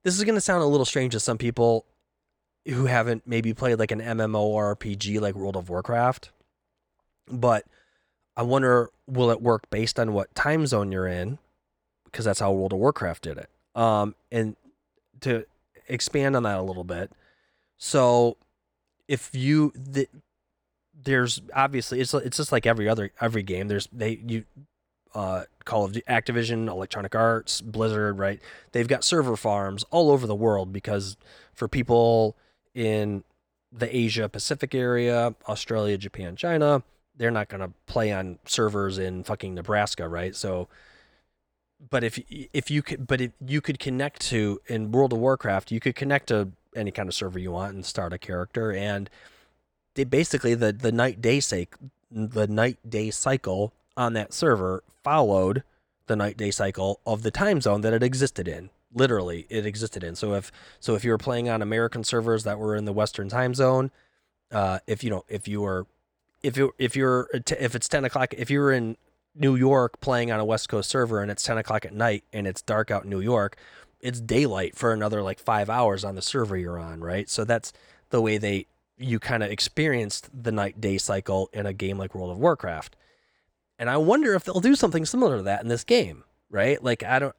this is going to sound a little strange to some people who haven't maybe played like an MMORPG like World of Warcraft, but I wonder will it work based on what time zone you're in because that's how World of Warcraft did it. Um and to expand on that a little bit so, if you the, there's obviously it's it's just like every other every game there's they you, uh, call of D, Activision, Electronic Arts, Blizzard, right? They've got server farms all over the world because for people in the Asia Pacific area, Australia, Japan, China, they're not gonna play on servers in fucking Nebraska, right? So, but if if you could but if you could connect to in World of Warcraft, you could connect to. Any kind of server you want, and start a character, and they basically the the night day sake, the night day cycle on that server followed the night day cycle of the time zone that it existed in. Literally, it existed in. So if so if you were playing on American servers that were in the Western time zone, uh, if you know if you are if you if you're if it's ten o'clock if you're in New York playing on a West Coast server and it's ten o'clock at night and it's dark out in New York. It's daylight for another like five hours on the server you're on, right? So that's the way they, you kind of experienced the night day cycle in a game like World of Warcraft. And I wonder if they'll do something similar to that in this game, right? Like, I don't,